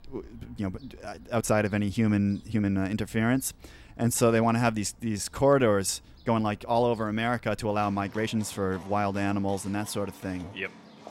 um, you know outside of any human human uh, interference, and so they want to have these these corridors. Going like all over America to allow migrations for wild animals and that sort of thing. Yep,